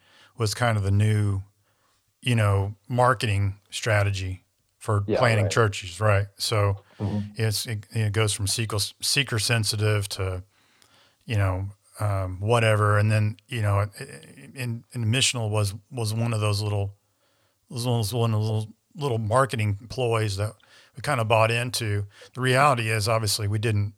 was kind of the new, you know, marketing strategy for yeah, planting right. churches, right? So mm-hmm. it's, it, it goes from seeker, seeker sensitive to, you know, um, whatever, and then you know, and in, in, in missional was was one of those little, those one of little little marketing ploys that we kind of bought into. The reality is obviously we didn't